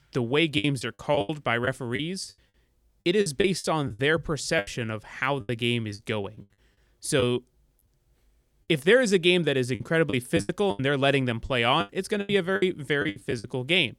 the way games are called by referees, it is based on their perception of how the game is going. So if there is a game that is incredibly physical and they're letting them play on, it's going to be a very very physical